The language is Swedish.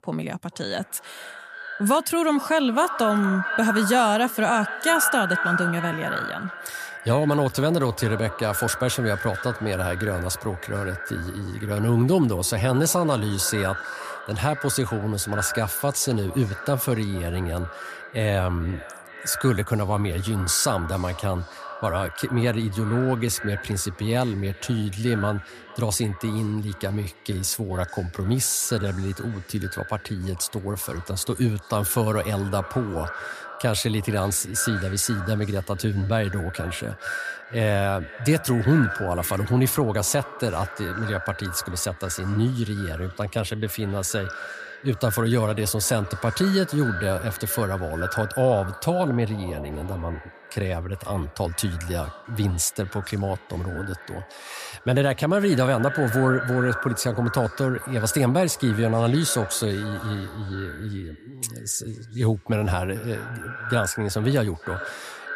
på Miljöpartiet. Vad tror de själva att de behöver göra för att öka stödet bland unga väljare? Igen? Ja, om man återvänder då till Rebecka Forsberg som vi har pratat med, det här gröna språkröret i, i Grön ungdom, då. så hennes analys är att den här positionen som man har skaffat sig nu utanför regeringen eh, skulle kunna vara mer gynnsam, där man kan vara mer ideologisk, mer principiell, mer tydlig. Man dras inte in lika mycket i svåra kompromisser där det blir lite otydligt vad partiet står för utan stå utanför och elda på. Kanske lite grann sida vid sida med Greta Thunberg då kanske. Det tror hon på i alla fall och hon ifrågasätter att Miljöpartiet skulle sätta sig ny regering utan kanske befinna sig utan för att göra det som Centerpartiet gjorde efter förra valet, ha ett avtal med regeringen där man kräver ett antal tydliga vinster på klimatområdet. Då. Men det där kan man vrida och vända på. Vår, vår politiska kommentator Eva Stenberg skriver en analys också i, i, i, i, ihop med den här granskningen som vi har gjort. Då.